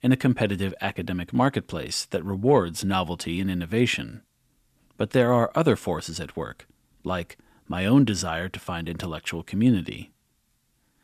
in a competitive academic marketplace that rewards novelty and innovation. But there are other forces at work, like my own desire to find intellectual community.